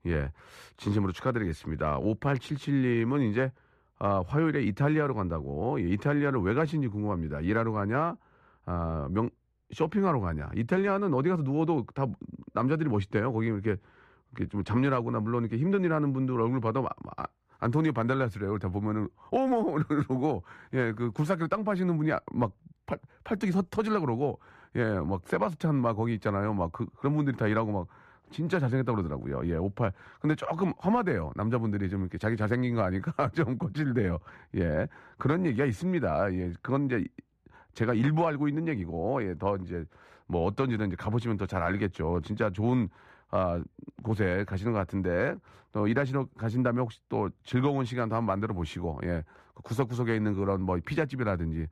예, 진심으로 축하드리겠습니다. 5877님은 이제. 아 화요일에 이탈리아로 간다고 예, 이탈리아를 왜 가시는지 궁금합니다 일하러 가냐 아~ 명 쇼핑하러 가냐 이탈리아는 어디 가서 누워도 다 남자들이 멋있대요 거기에 이렇게 이렇게 좀잡렬 하거나 물론 이렇게 힘든 일 하는 분들 얼굴 봐도 막, 막 안토니오 반달라스래요 이렇 보면은 어머 이러고 예그 굴삭기를 땅 파시는 분이막팔 팔뚝이 터질라 그러고 예막 세바스찬 막 거기 있잖아요 막그 그런 분들이 다 일하고 막 진짜 잘생겼다고 그러더라고요. 예, 58. 근데 조금 험하대요. 남자분들이 좀 이렇게 자기 잘생긴 거 아니까 좀꼬칠대요 예. 그런 얘기가 있습니다. 예, 그건 이제. 제가 일부 알고 있는 얘기고, 예, 더 이제, 뭐어떤지는 이제 가보시면 더잘 알겠죠. 진짜 좋은, 아, 곳에 가시는 것 같은데, 또 일하시러 가신다면 혹시 또 즐거운 시간도 한번 만들어 보시고, 예, 그 구석구석에 있는 그런 뭐 피자집이라든지